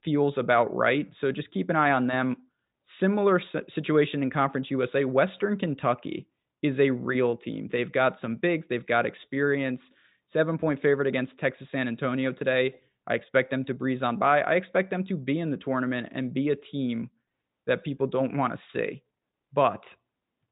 feels about right. So, just keep an eye on them. Similar s- situation in Conference USA. Western Kentucky is a real team. They've got some bigs, they've got experience. Seven point favorite against Texas San Antonio today. I expect them to breeze on by. I expect them to be in the tournament and be a team. That people don't want to see. But